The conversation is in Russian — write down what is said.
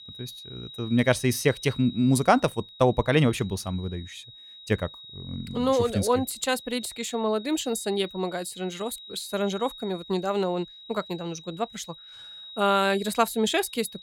То есть, это, мне кажется, из всех тех музыкантов вот, того поколения вообще был самый выдающийся. Те как Ну, он, он сейчас периодически еще молодым шансонье помогает с, аранжиров, с аранжировками. Вот недавно он, ну как, недавно, уже год-два прошло. А, Ярослав Сумишевский есть